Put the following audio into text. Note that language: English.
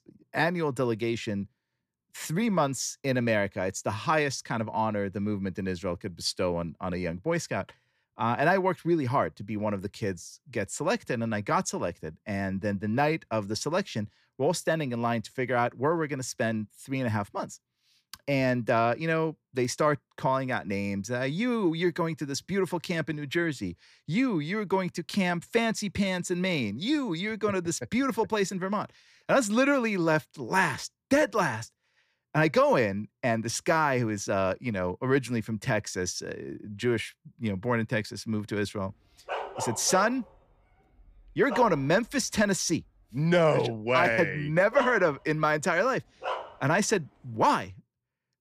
annual delegation three months in america it's the highest kind of honor the movement in israel could bestow on, on a young boy scout uh, and I worked really hard to be one of the kids get selected, and I got selected. And then the night of the selection, we're all standing in line to figure out where we're going to spend three and a half months. And uh, you know, they start calling out names. Uh, you, you're going to this beautiful camp in New Jersey. You, you're going to camp Fancy Pants in Maine. You, you're going to this beautiful place in Vermont. And I was literally left last, dead last. And I go in and this guy who is, uh, you know, originally from Texas, uh, Jewish, you know, born in Texas, moved to Israel. He said, son, you're going to Memphis, Tennessee. No way. I had never heard of in my entire life. And I said, why?